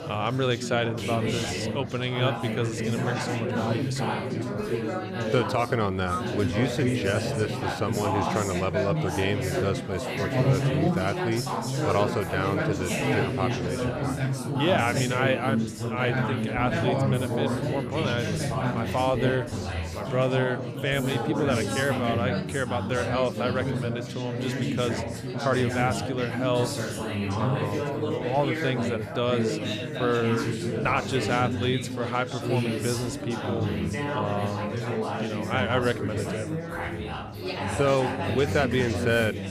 uh, I'm really excited about this opening up because it's going to bring so much value to so many people. So talking on that, would you suggest this to someone who's trying to level up their game who does play sports whether that's a youth athlete but also down to the general population client? yeah i mean i i'm i think athletes benefit but more importantly i my father my brother family people that i care about i care about their health i recommend it to them just because cardiovascular health um, you know all the things that it does for not just athletes for high performing business people mm-hmm. um, you know i i recommend it to everybody so with that being said